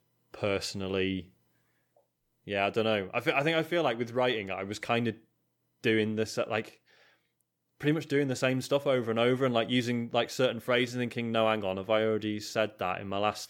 personally, yeah, I don't know. I, feel, I think I feel like with writing, I was kind of doing this like pretty much doing the same stuff over and over, and like using like certain phrases, and thinking, "No, hang on, have I already said that in my last